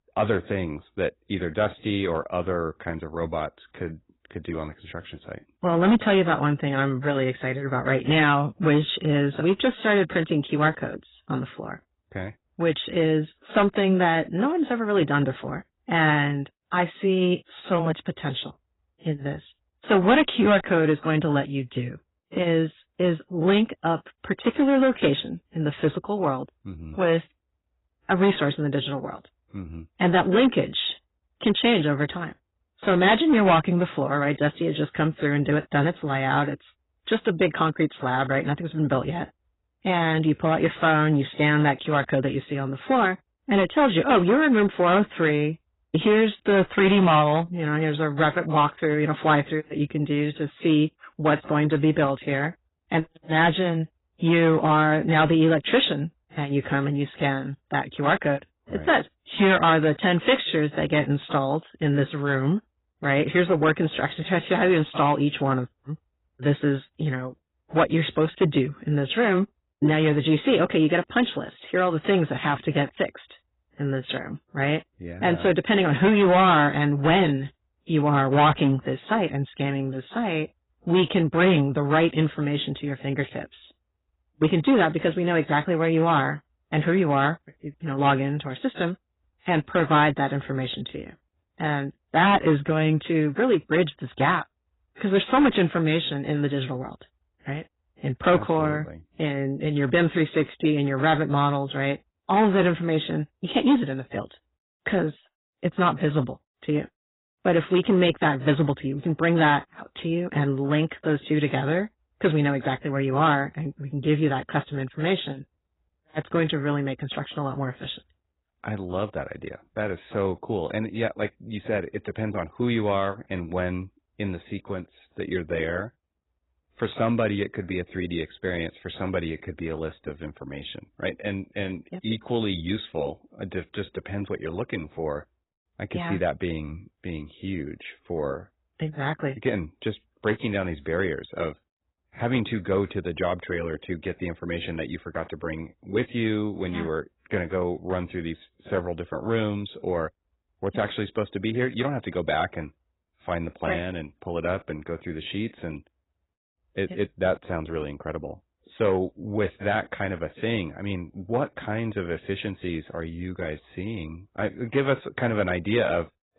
other things that either Dusty or other kinds of robots could, could do on the construction site. Well, let me tell you about one thing I'm really excited about right now, which is we've just started printing QR codes on the floor. Okay. Which is something that no one's ever really done before. And I see so much potential in this. So what a QR code is going to let you do is is link up particular location in the physical world mm-hmm. with a resource in the digital world, mm-hmm. and that linkage can change over time. So imagine you're walking the floor. Right, Dusty has just come through and do it, done its layout. It's just a big concrete slab, right? Nothing's been built yet. And you pull out your phone, you scan that QR code that you see on the floor, and it tells you, "Oh, you're in room 403. Here's the 3D model. You know, here's a revit walkthrough, you know, fly through that you can do to see what's going to be built here." And imagine you are now the electrician and you come and you scan that qr code right. it says here are the 10 fixtures that get installed in this room right here's the work instructions how do you have to install each one of them this is you know what you're supposed to do in this room now you're the gc okay you get a punch list here are all the things that have to get fixed in this room right yeah. and so depending on who you are and when you are walking this site and scanning this site we can bring the right information to your fingertips we can do that because we know exactly where you are and who you are. You know, log into our system and provide that information to you. And that is going to really bridge this gap because there's so much information in the digital world, right? In Procore, in, in your BIM 360, in your Rabbit models, right? All of that information, you can't use it in the field because it's not visible to you. But if we can make that visible to you, we can bring that out to you and link those two together because we know exactly where you are and we can give you that custom information that's going to really make construction a lot more efficient. I love that idea. That is so cool. And yeah, like you said, it depends on who you are and when in the sequence that you're there. For somebody it could be a 3D experience, for somebody it could be a list of information, right? And and yep. equally useful it just depends what you're looking for. I can yeah. see that being being huge for Exactly. Again, just breaking down these barriers of Having to go to the job trailer to get the information that you forgot to bring with you when yeah. you were going to go run through these several different rooms or what's yeah. actually supposed to be here. You don't have to go back and find the plan right. and pull it up and go through the sheets. And it, yep. it, that sounds really incredible. So, with that kind of a thing, I mean, what kinds of efficiencies are you guys seeing? I, give us kind of an idea of.